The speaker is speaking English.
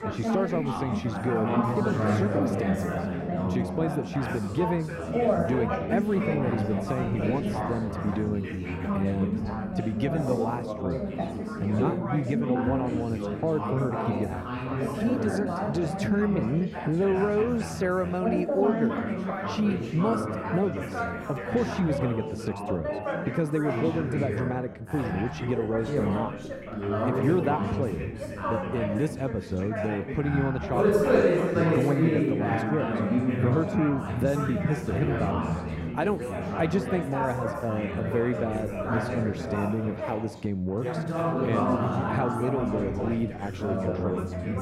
And she starts off with saying she's good given the circumstances. And she explains that she's been giving and doing everything that he's been saying he wants them to be doing and to be given the last rose and not be given a one on one. It's hard for her to keep giving. He doesn't determine the rose ceremony order, she must know this. Of course, she was going to get the sixth rose because they were building to that dramatic conclusion. Would she get a rose or not? If you're that player that in this episode they're putting you on the chopping block, you're going to get the last rose. For her to then be pissed at him about it, I don't, I just think Mara has a, a very bad misunderstanding of how this game works and how little the lead actually controls.